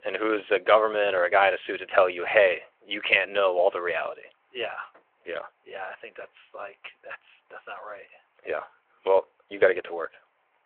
and who's a government or a guy in a suit to tell you hey you can't know all the reality yeah yeah yeah i think that's like that's that's not right yeah well you got to get to work